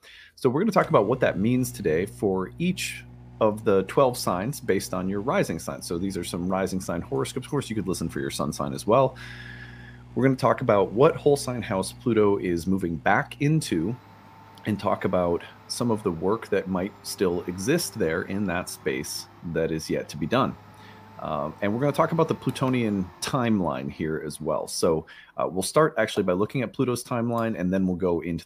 So we're gonna talk about what that means today for each of the 12 signs based on your rising sign. So these are some rising sign horoscopes. Of course, you could listen for your sun sign as well. We're going to talk about what whole sign house Pluto is moving back into and talk about some of the work that might still exist there in that space that is yet to be done. Uh, and we're going to talk about the Plutonian timeline here as well. So uh, we'll start actually by looking at Pluto's timeline and then we'll go